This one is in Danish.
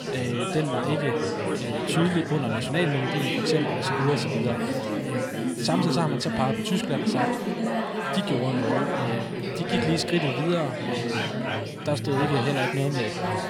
Øh, den var ikke øh, tydelig under nationalmelodien, for eksempel, osv. Øh, samtidig så har man så peget på Tyskland og sagt, at de gjorde noget. Øh, de gik lige skridtet videre. Øh, der stod ikke heller ikke noget med uh,